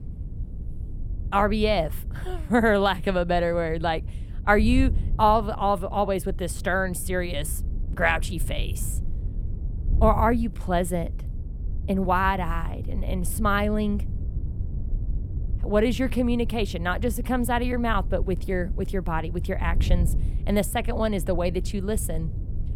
R b f for lack of a better word, like are you all of, all of, always with this stern, serious, grouchy face, or are you pleasant and wide-eyed and, and smiling? What is your communication? not just it comes out of your mouth but with your with your body, with your actions, and the second one is the way that you listen.